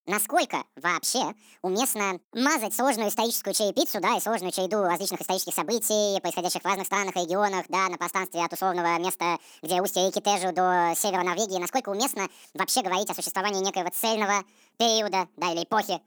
Насколько вообще уместно мазать сложную историческую чаепицу, да, и сложную чайду различных исторических событий, происходящих в разных странах и регионах, да, на пространстве от условного места, где устье реки Тежу до севера Норвегии, насколько уместно вообще говорить о существовании некоего цельного периода, да, или эпохи,